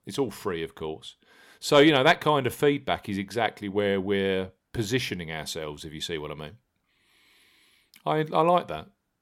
It's all free, of course. So you know that kind of feedback is exactly where we're positioning ourselves. If you see what I mean, I, I like that. Mm.